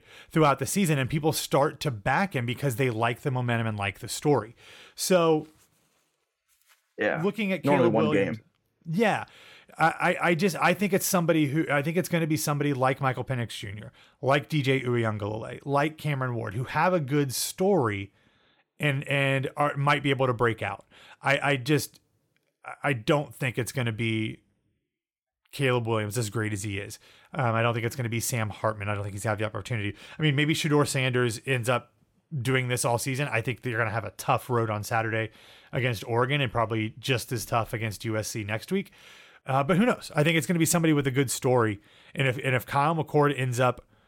throughout the season and people start to back him because they like the momentum and like the story so yeah looking at no Caleb one Williams game. yeah I, I just I think it's somebody who I think it's gonna be somebody like Michael Penix Jr., like DJ Uyangalole, like Cameron Ward, who have a good story and, and are, might be able to break out. I, I just I don't think it's gonna be Caleb Williams as great as he is. Um, I don't think it's gonna be Sam Hartman. I don't think he's had the opportunity. I mean, maybe Shador Sanders ends up doing this all season. I think they're gonna have a tough road on Saturday against Oregon and probably just as tough against USC next week uh but who knows i think it's going to be somebody with a good story and if and if Kyle McCord ends up